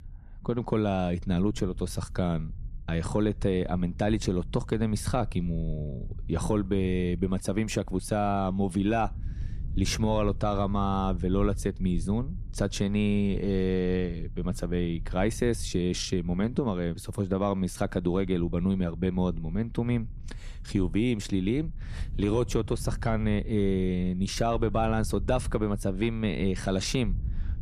קודם כל ההתנהלות של אותו שחקן היכולת המנטלית שלו תוך כדי משחק אם הוא יכול במצבים שהקבוצה מובילה. לשמור על אותה רמה ולא לצאת מאיזון, צד שני אה, במצבי קרייסס שיש מומנטום הרי בסופו של דבר משחק כדורגל הוא בנוי מהרבה מאוד מומנטומים חיוביים שליליים, לראות שאותו שחקן אה, אה, נשאר בבלנס או דווקא במצבים אה, חלשים.